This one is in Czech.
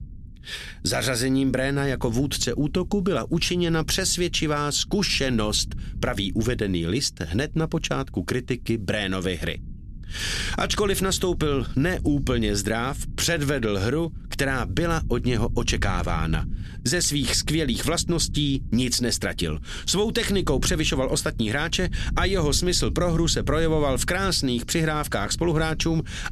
Zařazením Bréna jako vůdce útoku byla učiněna přesvědčivá zkušenost pravý uvedený list hned na počátku kritiky Brénovy hry. Ačkoliv nastoupil neúplně zdráv, předvedl hru, která byla od něho očekávána. Ze svých skvělých vlastností nic nestratil. Svou technikou převyšoval ostatní hráče a jeho smysl pro hru se projevoval v krásných přihrávkách spoluhráčům